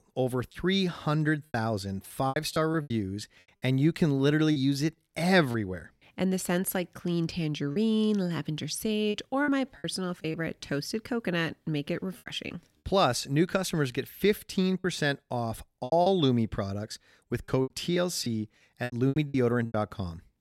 over 300,000 five star reviews and you can literally use it everywhere and the scents like clean tangerine lavender sage or my personal favorite toasted coconut make it refreshing plus new customers get 15% off all Lumi products with code TLC at lumideodorant.com